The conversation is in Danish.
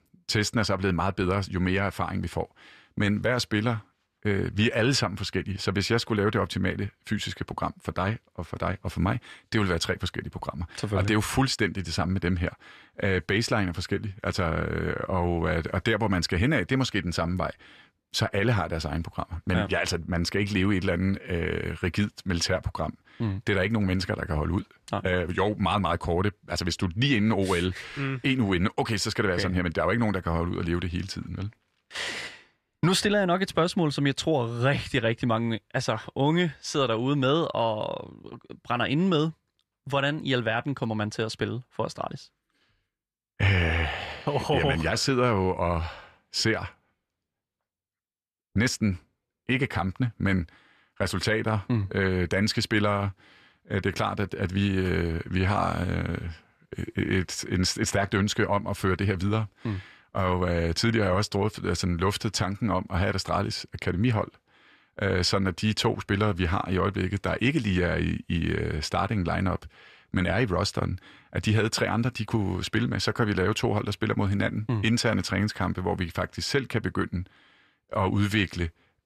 Testen er så blevet meget bedre, jo mere erfaring vi får. Men hver spiller, øh, vi er alle sammen forskellige. Så hvis jeg skulle lave det optimale fysiske program for dig, og for dig, og for mig, det ville være tre forskellige programmer. Og det er jo fuldstændig det samme med dem her. Æh, baseline er forskellig, altså, øh, og, øh, og der hvor man skal henad, det er måske den samme vej. Så alle har deres egen programmer. Men ja. Ja, altså, man skal ikke leve i et eller andet øh, rigidt militærprogram. Det er der ikke nogen mennesker, der kan holde ud. Ah. Øh, jo, meget, meget korte. Altså hvis du lige inden OL, mm. en uge okay, så skal det være okay. sådan her, men der er jo ikke nogen, der kan holde ud og leve det hele tiden. vel. Nu stiller jeg nok et spørgsmål, som jeg tror rigtig, rigtig mange altså, unge sidder derude med og brænder inde med. Hvordan i alverden kommer man til at spille for Astralis? Øh, oh. Jamen, jeg sidder jo og ser næsten ikke kampene, men resultater. Mm. Øh, danske spillere. Æ, det er klart at, at vi, øh, vi har øh, et, et, et stærkt ønske om at føre det her videre. Mm. Og øh, tidligere har jeg også drøftet altså luftet tanken om at have et Astralis akademihold. Øh, så de to spillere vi har i øjeblikket der ikke lige er i, i uh, starting lineup, men er i rosteren, at de havde tre andre, de kunne spille med, så kan vi lave to hold der spiller mod hinanden, mm. interne træningskampe, hvor vi faktisk selv kan begynde at udvikle